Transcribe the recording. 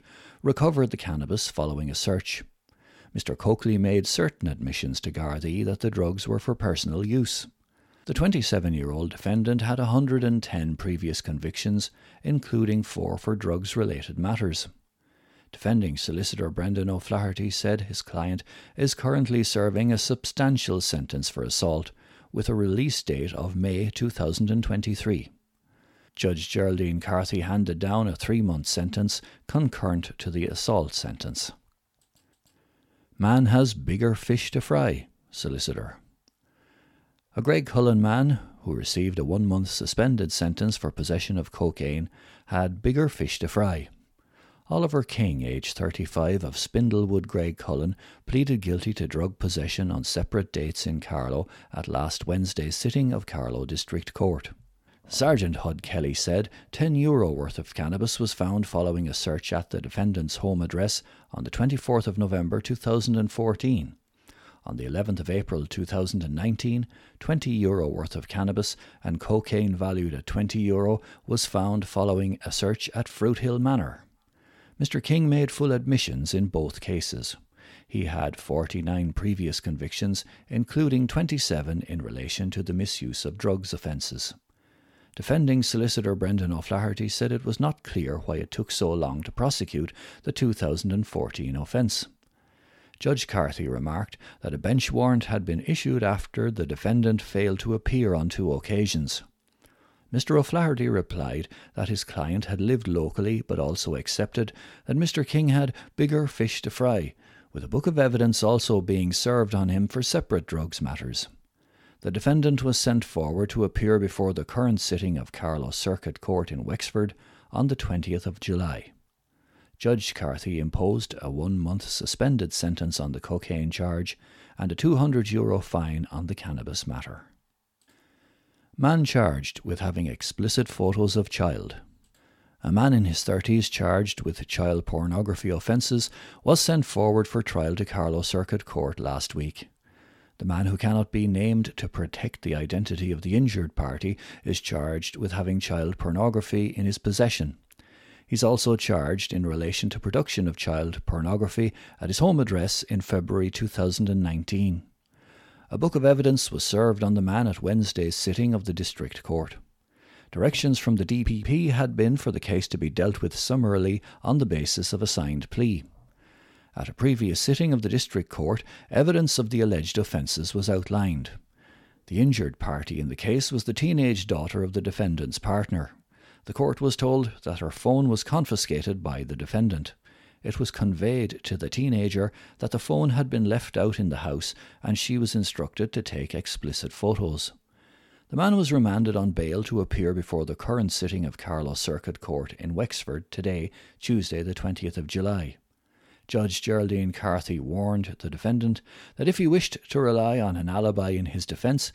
recovered the cannabis following a search. Mr. Coakley made certain admissions to Gardaí that the drugs were for personal use. The 27-year-old defendant had 110 previous convictions, including four for drugs-related matters. Defending solicitor Brendan O'Flaherty said his client is currently serving a substantial sentence for assault with a release date of May 2023. Judge Geraldine Carthy handed down a three month sentence concurrent to the assault sentence. Man has bigger fish to fry, solicitor. A Greg Cullen man who received a one month suspended sentence for possession of cocaine had bigger fish to fry. Oliver King, aged 35 of Spindlewood Gray Cullen, pleaded guilty to drug possession on separate dates in Carlow at last Wednesday's sitting of Carlow District Court. Sergeant Hud Kelly said 10 euro worth of cannabis was found following a search at the defendant's home address on the 24th of November 2014. On the 11th of April 2019, 20 euro worth of cannabis and cocaine valued at 20 euro was found following a search at Fruit Hill Manor. Mr. King made full admissions in both cases. He had 49 previous convictions, including 27 in relation to the misuse of drugs offenses. Defending solicitor Brendan O'Flaherty said it was not clear why it took so long to prosecute the 2014 offense. Judge Carthy remarked that a bench warrant had been issued after the defendant failed to appear on two occasions. Mr. O'Flaherty replied that his client had lived locally, but also accepted that Mr. King had bigger fish to fry, with a book of evidence also being served on him for separate drugs matters. The defendant was sent forward to appear before the current sitting of Carlow Circuit Court in Wexford on the 20th of July. Judge Carthy imposed a one month suspended sentence on the cocaine charge and a 200 euro fine on the cannabis matter man charged with having explicit photos of child a man in his 30s charged with child pornography offenses was sent forward for trial to carlo circuit court last week the man who cannot be named to protect the identity of the injured party is charged with having child pornography in his possession he's also charged in relation to production of child pornography at his home address in february 2019 a book of evidence was served on the man at Wednesday's sitting of the District Court. Directions from the DPP had been for the case to be dealt with summarily on the basis of a signed plea. At a previous sitting of the District Court, evidence of the alleged offences was outlined. The injured party in the case was the teenage daughter of the defendant's partner. The court was told that her phone was confiscated by the defendant it was conveyed to the teenager that the phone had been left out in the house and she was instructed to take explicit photos. The man was remanded on bail to appear before the current sitting of Carlos Circuit Court in Wexford today, Tuesday the 20th of July. Judge Geraldine Carthy warned the defendant that if he wished to rely on an alibi in his defence,